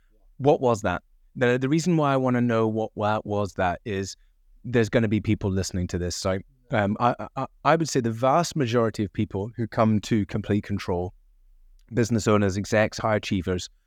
what was that? The reason why I want to know what, what was that is, there's going to be people listening to this. So um, I, I I would say the vast majority of people who come to complete control, business owners, execs, high achievers,